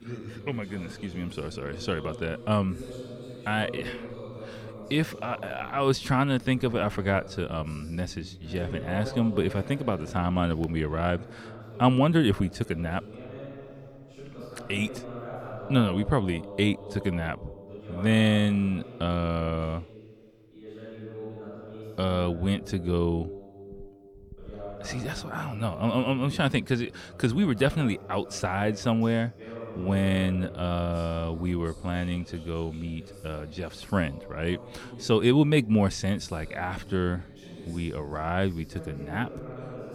oh my goodness excuse me i'm sorry sorry sorry about that um i if i i was trying to think of it i forgot to um message jeff and ask him but if i think about the timeline of when we arrived i'm wondering if we took a nap eight no no we probably ate took a nap then uh uh went to go see that's what i don't know i'm i'm, I'm trying to think because because we were definitely outside somewhere when uh we were planning to go meet uh Jeff's friend, right? So it would make more sense like after we arrived we took a nap,